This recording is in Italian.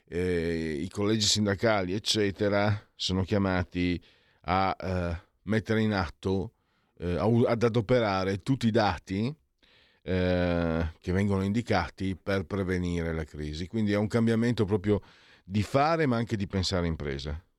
eh, I collegi sindacali, eccetera, sono chiamati a eh, mettere in atto eh, ad adoperare tutti i dati eh, che vengono indicati per prevenire la crisi. Quindi è un cambiamento proprio di fare ma anche di pensare: impresa